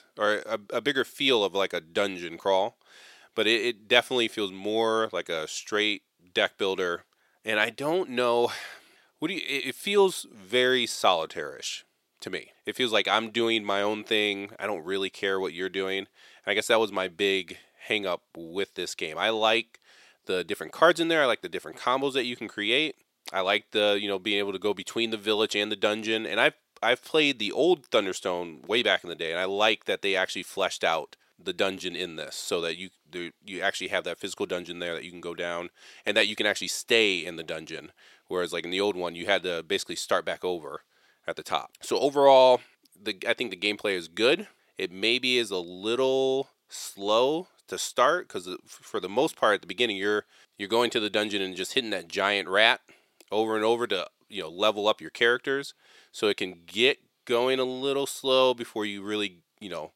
or a, a bigger feel of like a dungeon crawl, but it, it definitely feels more like a straight deck builder. And I don't know what do you, it feels very solitaire to me. It feels like I'm doing my own thing. I don't really care what you're doing. And I guess that was my big hang up with this game. I like the different cards in there. I like the different combos that you can create. I like the you know being able to go between the village and the dungeon and I I've, I've played the old Thunderstone way back in the day and I like that they actually fleshed out the dungeon in this so that you the, you actually have that physical dungeon there that you can go down and that you can actually stay in the dungeon whereas like in the old one you had to basically start back over at the top. So overall the I think the gameplay is good. It maybe is a little slow to start cuz for the most part at the beginning you're you're going to the dungeon and just hitting that giant rat. Over and over to, you know, level up your characters so it can get going a little slow before you really you know,